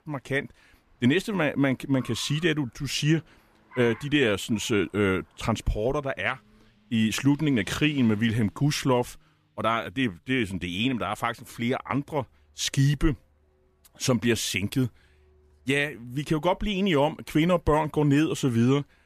markant. Det næste man man man kan sige, at du du siger de der sådan, så, øh, transporter, der er i slutningen af krigen med Wilhelm Gusloff, og der, er det, det, er sådan det ene, men der er faktisk flere andre skibe, som bliver sænket. Ja, vi kan jo godt blive enige om, at kvinder og børn går ned og så videre,